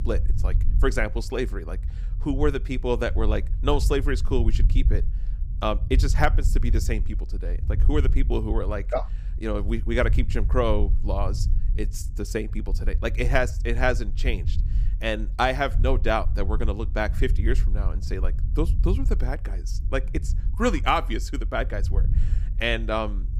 it's like for example slavery like who were the people that were like no slavery is cool we should keep it um, it just happens to be the same people today like who are the people who were like yeah. you know we, we got to keep jim crow laws it's the same people today like it has it hasn't changed and I have no doubt that we're going to look back fifty years from now and say like those those were the bad guys. Like it's really obvious who the bad guys were, and um